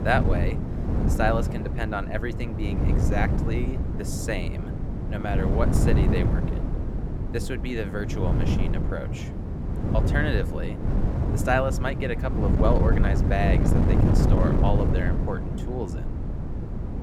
That way, the stylist can depend on everything being exactly the same no matter what city they work in. This would be the virtual machine approach. Alternatively, the stylist might get a couple of well organized bags that they can store all of their important tools in.